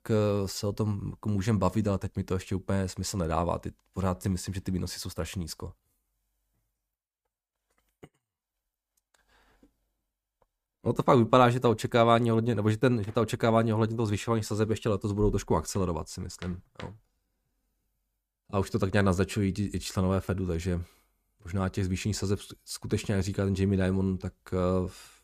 se o tom můžeme bavit, ale teď mi to ještě úplně smysl nedává. Ty, pořád si myslím, že ty výnosy jsou strašně nízko. No to fakt vypadá, že ta očekávání ohledně, nebo že ten, že ta očekávání toho zvyšování sazeb ještě letos budou trošku akcelerovat, si myslím. No. A už to tak nějak naznačují i členové Fedu, takže možná těch zvýšení sazeb skutečně, jak říká ten Jamie Diamond, tak